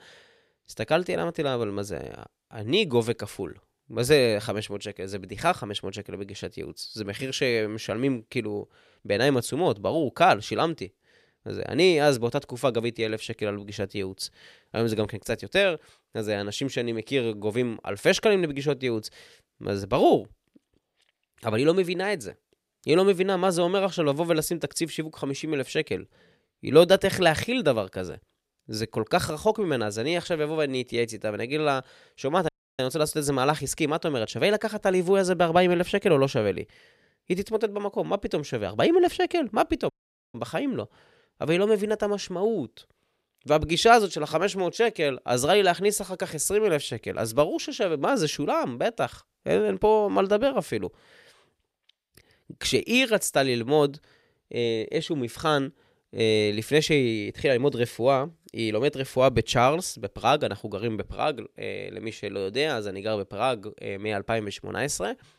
הסתכלתי עליה, אמרתי לה, אבל מה זה, אני גובה כפול. מה זה 500 שקל? זה בדיחה 500 שקל בפגישת ייעוץ. זה מחיר שמשלמים כאילו בעיניים עצומות, ברור, קל, שילמתי. אז אני אז באותה תקופה גביתי אלף שקל על פגישת ייעוץ. היום זה גם כן קצת יותר, אז אנשים שאני מכיר גובים אלפי שקלים לפגישות ייעוץ. אז זה ברור, אבל היא לא מבינה את זה. היא לא מבינה מה זה אומר עכשיו לבוא ולשים תקציב שיווק 50 אלף שקל. היא לא יודעת איך להכיל דבר כזה. זה כל כך רחוק ממנה, אז אני עכשיו אבוא ואני אתייעץ איתה ואני אגיד לה, שומעת, אני רוצה לעשות איזה מהלך עסקי, מה את אומרת? שווה לקחת את הליווי הזה ב-40 אלף שקל או לא שווה לי? היא תתמוטט במקום, מה פת אבל היא לא מבינה את המשמעות. והפגישה הזאת של ה-500 שקל עזרה לי להכניס אחר כך 20,000 שקל. אז ברור ש... מה, זה שולם, בטח. אין, אין פה מה לדבר אפילו. כשהיא רצתה ללמוד אה, איזשהו מבחן, אה, לפני שהיא התחילה ללמוד רפואה, היא לומדת רפואה בצ'ארלס, בפראג. אנחנו גרים בפראג, אה, למי שלא יודע, אז אני גר בפראג אה, מ-2018.